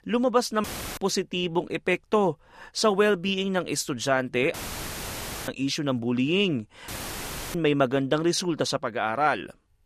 lumabas na positibong epekto sa well-being ng estudyante ang isyo ng bullying. din may magandang resulta sa pag-aaral.